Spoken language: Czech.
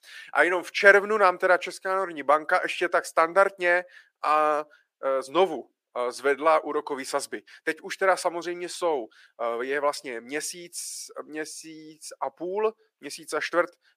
A jenom v červnu nám teda Česká národní banka ještě tak standardně a e, znovu zvedla úrokové sazby. Teď už teda samozřejmě jsou, je vlastně měsíc, měsíc a půl, měsíc a čtvrt,